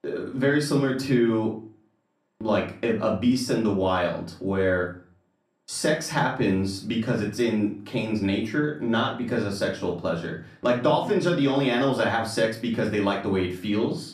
Very similar to like a beast in the wild where sex happens because it's in Cain's nature, not because of sexual pleasure. Like, mm-hmm. dolphins are the only animals that have sex because they like the way it feels.